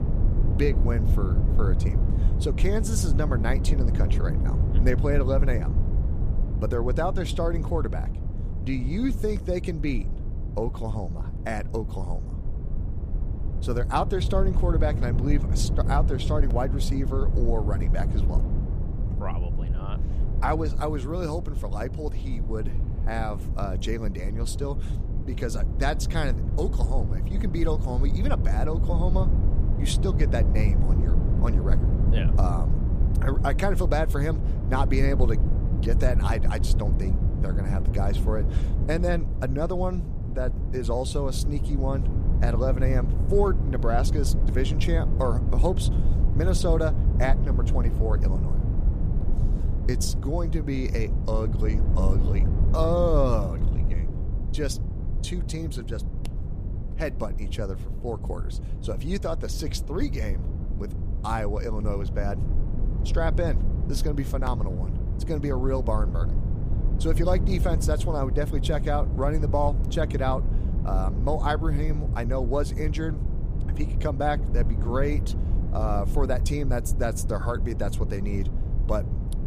big win for, for a team. So Kansas is number nineteen in the country right now. Mm-hmm. And they play at eleven AM. But they're without their starting quarterback. Do you think they can beat Oklahoma at Oklahoma? So they're out there starting quarterback, and I believe out there starting wide receiver or running back as well. Probably not. I was I was really hoping for Leipold. He would have uh, Jalen Daniels still because that's kind of Oklahoma. If you can beat Oklahoma, even a bad Oklahoma, you still get that name on your on your record. Yeah. Um, I, I kind of feel bad for him not being able to get that. And I I just don't think they're gonna have the guys for it. And then another one that is also a sneaky one. At 11 a.m. for Nebraska's division champ or hopes Minnesota at number 24, Illinois. It's going to be a ugly, ugly, ugly game. Just two teams have just butting each other for four quarters. So if you thought the 6 3 game with Iowa, Illinois was bad, strap in. This is going to be a phenomenal one. It's going to be a real barn burner. So if you like defense, that's one I would definitely check out. Running the ball, check it out. Um, Mo Ibrahim, I know, was injured. If he could come back, that'd be great uh, for that team. That's that's their heartbeat. That's what they need. But